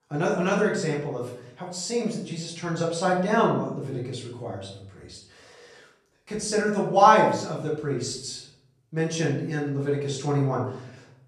Another example of how it seems that Jesus turns upside down what Leviticus requires of a priest. Consider the wives of the priests mentioned in Leviticus 21.